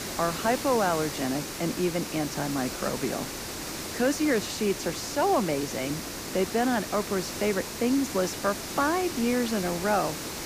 are hypoallergenic and even antimicrobial cozy earth sheets are so amazing they've been on oprah's favorite things list for five years in a row